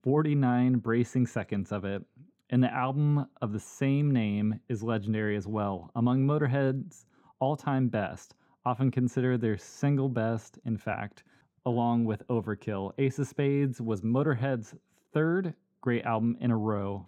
49 bracing seconds of it. And the album of the same name is legendary as well, among Motorhead's all time best. Often considered their single best, in fact, along with Overkill. Ace of Spades was Motorhead's third great album in a row